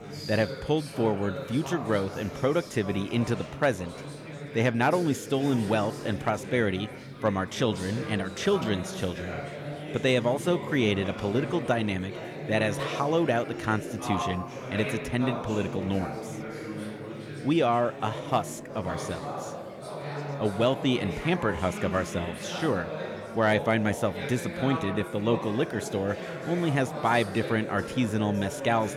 that have pulled forward future growth and productivity into the present, they have not only stolen wealth and prosperity from our children and our children's children, but they have also created a political dynamic that has hollowed out the Constitution and its attendant political norms. We are a husk of ourselves. A wealthy and pampered husk of ourselves, sure, where I find myself disappointed if the local liquor store only has five different artisanal mezcals